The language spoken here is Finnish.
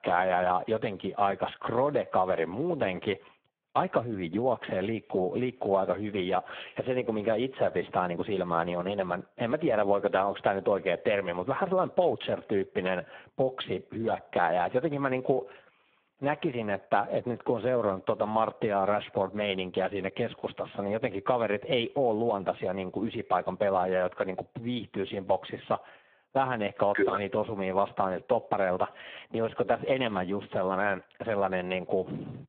ja jotenkin aika skrode kaveri muutenkin, aika hyvin juoksee, liikkuu, liikkuu aika hyvin ja, ja se niinku, minkä itseä pistää niinku silmään niin on enemmän, en mä tiedä voiko tämä, onko tämä nyt oikea termi, mutta vähän sellainen poacher-tyyppinen boksi hyökkääjä, jotenkin mä niin näkisin, että, että nyt kun on seurannut tota Marttia ja siinä keskustassa, niin jotenkin kaverit ei ole luontaisia niin kuin ysipaikan pelaajia, jotka niinku siinä boksissa, vähän ehkä ottaa niitä osumia vastaan niiltä toppareilta, niin olisiko tässä enemmän just sellainen, sellainen niin kuin